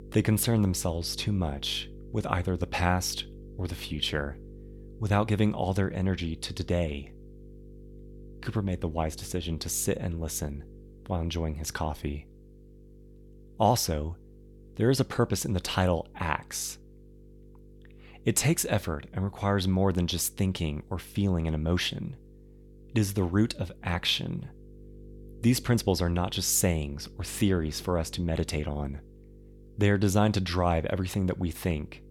They concern themselves too much with either the past or the future without giving all their energy to today. Cooper made the wise decision to sit and listen while enjoying his coffee. Also, there is a purpose in the title acts. It takes effort and requires more than just thinking or feeling an emotion, it is the root of action. These principles are not just sayings or theories for us to meditate on. They are designed to drive everything that we think,